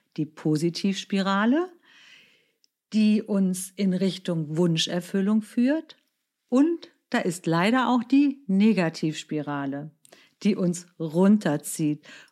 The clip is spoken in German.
die Positivspirale, die uns in Richtung Wunscherfüllung führt. Und da ist leider auch die Negativspirale, die uns runterzieht